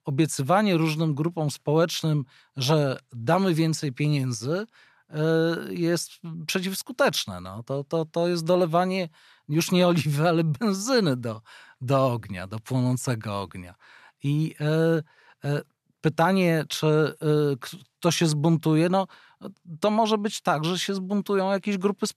obiecywanie różnym grupom społecznym, że damy więcej pieniędzy jest przeciwskuteczne. No, to, to, to jest dolewanie już nie oliwy, ale benzyny do, do ognia, do płonącego ognia. I e, e, Pytanie, czy y, kto się zbuntuje, no to może być tak, że się zbuntują jakieś grupy